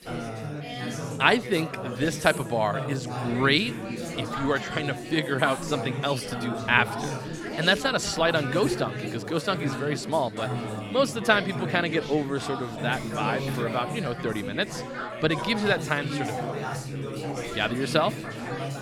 I think this type of bar is great if you are trying to figure out something else to do after. And that's not a slight on Ghost Donkey, because Ghost Donkey is very small, but most of the time people kind of get over sort of that vibe for about, you know, 30 minutes. But it gives you that time to sort of gather yourself,